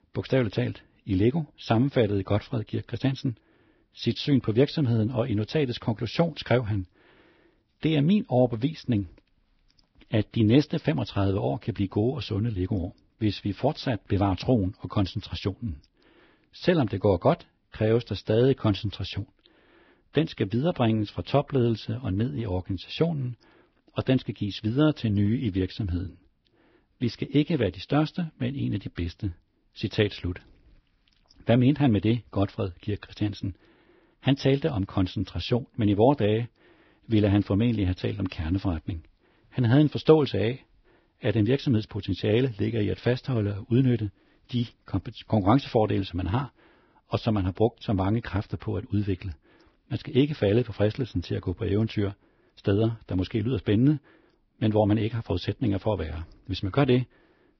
bogstaveligt talt i Lego, sammenfattede Godfred Kirk Christiansen sit syn på virksomheden, og i notatets konklusion skrev han, det er min overbevisning, at de næste 35 år kan blive gode og sunde Lego-år hvis vi fortsat bevarer troen og koncentrationen. Selvom det går godt, kræves der stadig koncentration. Den skal viderebringes fra topledelse og ned i organisationen, og den skal gives videre til nye i virksomheden. Vi skal ikke være de største, men en af de bedste. Citat slut. Hvad mente han med det, Godfred Kirk Christiansen? Han talte om koncentration, men i vore dage ville han formentlig have talt om kerneforretning. Han havde en forståelse af, at en virksomhedspotentiale potentiale ligger i at fastholde og udnytte de konkurrencefordele, som man har, og som man har brugt så mange kræfter på at udvikle. Man skal ikke falde for fristelsen til at gå på eventyr, steder, der måske lyder spændende, men hvor man ikke har forudsætninger for at være. Hvis man gør det,